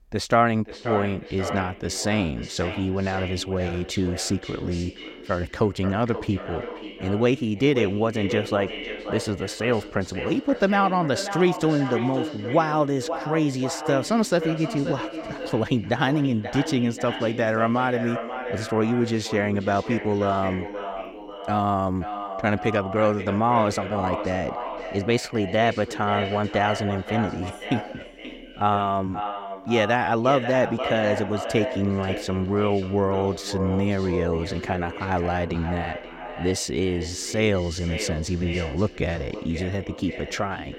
the starting point is not the same. So he went out of his way to secretly start coaching other people, and the way he did it wasn't just like this is the sales principle. He put them out on the streets doing the most wildest, craziest stuff. Some of the stuff you get you locked up, like dining and ditching and stuff like that. It reminded me the story you were just sharing about people um um trying to pick up girls at the mall or something like that is basically that batons one thousand infinity. yeah. Um yeah that I love that because it was taking like some real world scenarios and kind of highlighting that this is sales in a sense, even if you don't look at it. You just have to keep it trying.